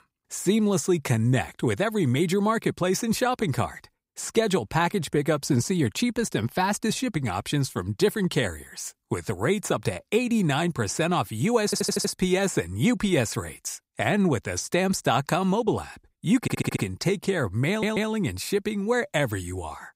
seamlessly connect with every major marketplace and shopping cart. Schedule package pickups and see your cheapest and fastest shipping options from different carriers with rates up to 89% off USPS and UPS rates. And with the stamps.com mobile app, you can take care of mailing and shipping wherever you are.